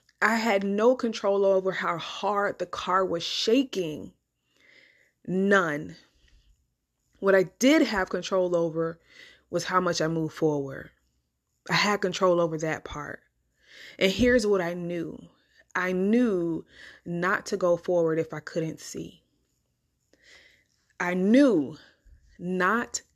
I had no control over how hard the car was shaking. None. What I did have control over was how much I moved forward. I had control over that part. And here's what I knew I knew not to go forward if I couldn't see. I knew not